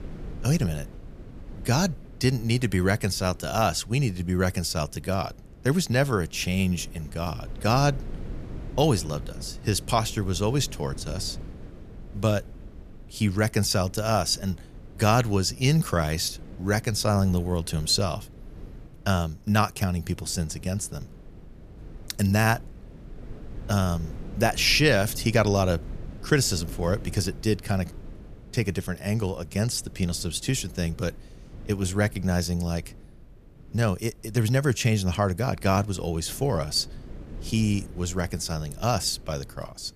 oh, wait a minute god didn't need to be reconciled to us we needed to be reconciled to god there was never a change in god god Always loved us. His posture was always towards us, but he reconciled to us, and God was in Christ reconciling the world to Himself, um, not counting people's sins against them. And that um, that shift, he got a lot of criticism for it because it did kind of take a different angle against the penal substitution thing. But it was recognizing, like, no, it, it, there was never a change in the heart of God. God was always for us he was reconciling us by the cross